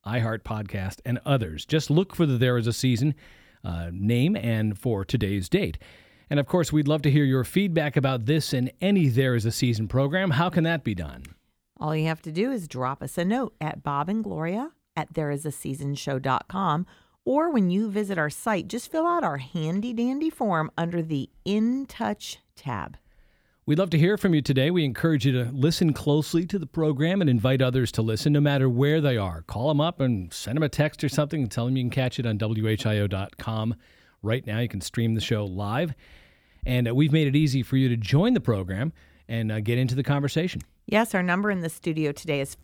iHeart Podcast, and others. Just look for the There is a Season uh, name and for today's date. And, of course, we'd love to hear your feedback about this and any There is a Season program. How can that be done? All you have to do is drop us a note at Bob and Gloria at ThereIsASeasonShow.com. Or when you visit our site, just fill out our handy-dandy form under the In Touch tab. We'd love to hear from you today. We encourage you to listen closely to the program and invite others to listen no matter where they are. Call them up and send them a text or something and tell them you can catch it on WHIO.com. Right now you can stream the show live and we've made it easy for you to join the program and uh, get into the conversation. yes our number in the studio today is